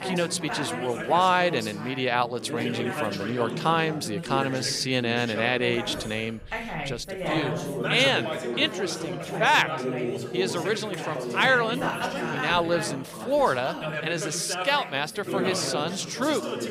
keynote speeches worldwide and in media outlets ranging from the new york times the economist cnn and ad age to name just a few and interesting fact he is originally from ireland he now lives in florida and is a scoutmaster for his son's troop